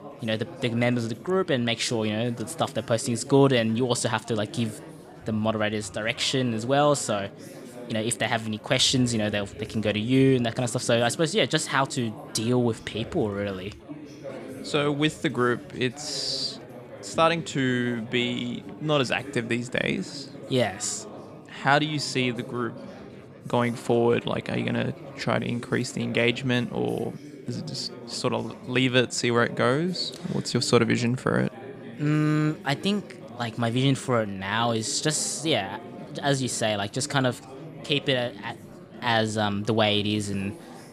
you know, the, the members of the group and make sure, you know, the stuff they're posting is good. And you also have to like give the moderators direction as well. So, you know, if they have any questions, you know, they'll, they can go to you and that kind of stuff. So I suppose, yeah, just how to deal with people really. So with the group, it's starting to be not as active these days. Yes. How do you see the group going forward? Like, are you going to try to increase the engagement or? Is it just sort of leave it, see where it goes? What's your sort of vision for it? Mm, I think like my vision for it now is just yeah, as you say, like just kind of keep it at as um, the way it is, and